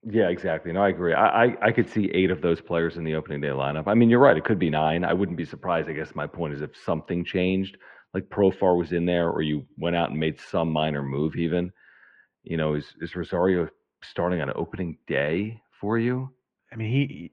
Yeah, exactly. No, I agree. I, I I could see eight of those players in the opening day lineup. I mean, you're right, it could be nine. I wouldn't be surprised. I guess my point is if something changed. Like pro Far was in there, or you went out and made some minor move, even, you know, is is Rosario starting on opening day for you? I mean, he